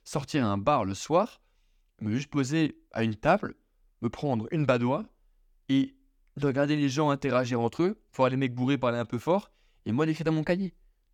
sortir à un bar le soir, me juste poser à une table, me prendre une badoie et de regarder les gens interagir entre eux. voir les mecs bourrés parler un peu fort. Et moi, j'écris dans mon cahier.